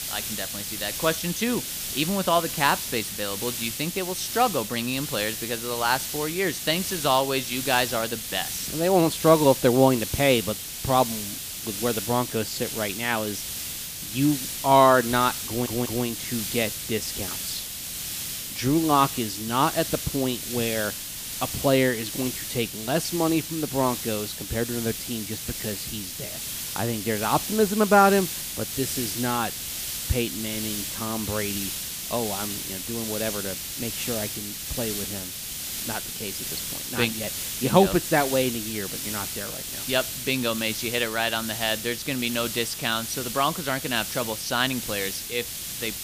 I can definitely see that. Question two Even with all the cap space available, do you think they will struggle bringing in players because of the last four years? Thanks as always, you guys are the best. And they won't struggle if they're willing to pay, but the problem with where the Broncos sit right now is you are not going to get discounts. Drew Locke is not at the point where. A player is going to take less money from the Broncos compared to another team just because he's there. I think there's optimism about him, but this is not Peyton Manning, Tom Brady. Oh, I'm you know doing whatever to make sure I can play with him. Not the case at this point. Not Bingo. yet. You Bingo. hope it's that way in a year, but you're not there right now. Yep. Bingo Mace, you hit it right on the head. There's gonna be no discounts. So the Broncos aren't gonna have trouble signing players if they